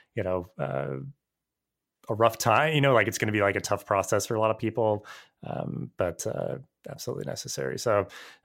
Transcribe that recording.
you know, uh, a rough time, you know, like it's going to be like a tough process for a lot of people. Um, but, uh, absolutely necessary so